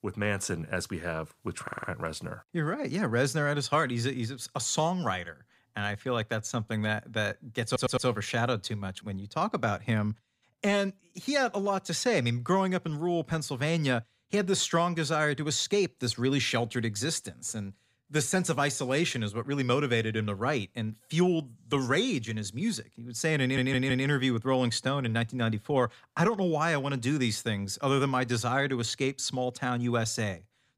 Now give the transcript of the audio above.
with Manson as we have with Trent Reznor. You're right. Yeah, Reznor at his heart, he's a, he's a songwriter, and I feel like that's something that that gets overshadowed too much when you talk about him. And he had a lot to say. I mean, growing up in rural Pennsylvania, he had this strong desire to escape this really sheltered existence and the sense of isolation is what really motivated him to write and fueled the rage in his music. He would say in an interview with Rolling Stone in 1994, "I don't know why I want to do these things other than my desire to escape small town USA,